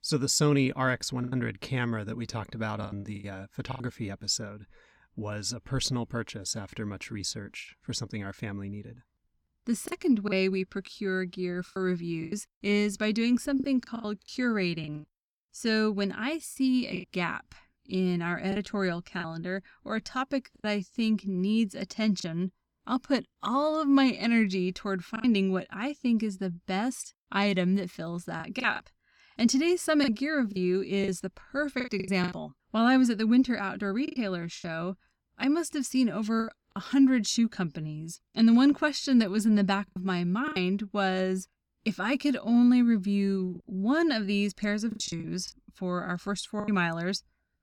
So the Sony RX100 camera that we talked about on the uh, photography episode was a personal purchase after much research for something our family needed. The second way we procure gear for reviews is by doing something called curating. So when I see a gap. In our editorial calendar, or a topic that I think needs attention, I'll put all of my energy toward finding what I think is the best item that fills that gap. And today's Summit Gear Review is the perfect example. While I was at the Winter Outdoor Retailer Show, I must have seen over a hundred shoe companies. And the one question that was in the back of my mind was if I could only review one of these pairs of shoes for our first 40 milers